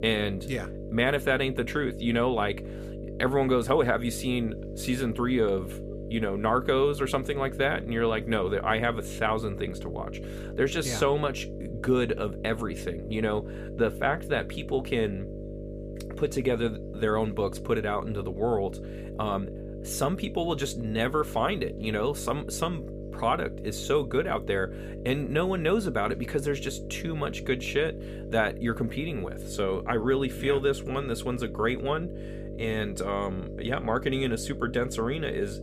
and yeah. Man, if that ain't the truth. You know, like everyone goes, Oh, have you seen season three of, you know, Narcos or something like that? And you're like, No, I have a thousand things to watch. There's just yeah. so much good of everything. You know, the fact that people can put together their own books, put it out into the world, um, some people will just never find it. You know, some, some product is so good out there and no one knows about it because there's just too much good shit that you're competing with. So I really feel yeah. this one, this one's a great one. And um yeah, marketing in a super dense arena is